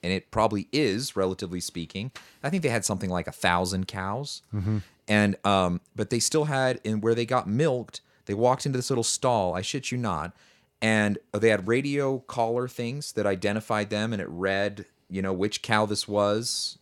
and it probably is, relatively speaking. I think they had something like a thousand cows, mm-hmm. and um, but they still had in where they got milked. They walked into this little stall. I shit you not, and they had radio collar things that identified them, and it read you know which cow this was,